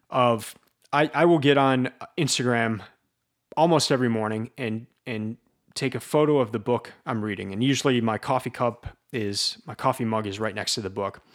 of, I, I will get on Instagram almost every morning and, and take a photo of the book I'm reading. And usually my coffee cup is my coffee mug is right next to the book,